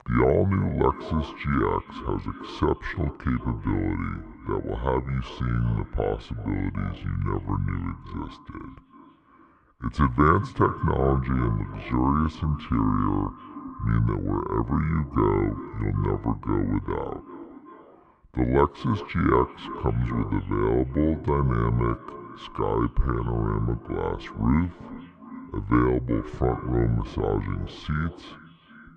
The all new Lexus GX has exceptional capability that will have you seeing the possibilities you never knew existed. Its advanced technology and luxurious interior mean that wherever you go, you'll never go without. The Lexus GX comes with available dynamic sky panorama glass roof, available front row massaging seats,